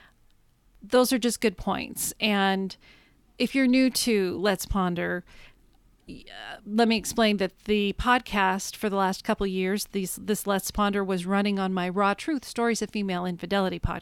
those are just good points and if you're new to let's ponder uh, let me explain that the podcast for the last couple of years, these, this Let's Ponder was running on my Raw Truth Stories of Female Infidelity